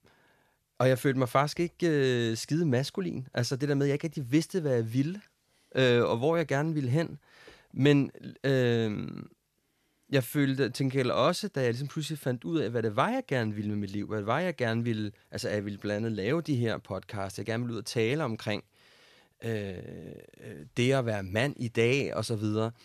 og jeg følte mig faktisk ikke øh, skide maskulin. Altså det der med, at jeg ikke rigtig vidste, hvad jeg ville, øh, og hvor jeg gerne ville hen. Men... Øh, jeg følte til også, da jeg ligesom pludselig fandt ud af, hvad det var, jeg gerne ville med mit liv. Hvad det var, jeg gerne ville, altså at jeg ville blandt andet lave de her podcasts. Jeg gerne ville ud og tale omkring øh, det at være mand i dag og så videre.